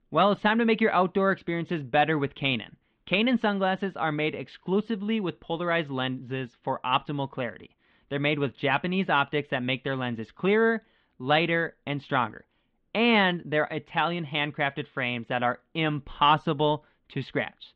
Well, it's time to make your outdoor experiences better with Canaan. Kanan sunglasses are made exclusively with polarized lenses for optimal clarity. They're made with Japanese optics that make their lenses clearer, lighter, and stronger. And they're Italian handcrafted frames that are impossible to scratch.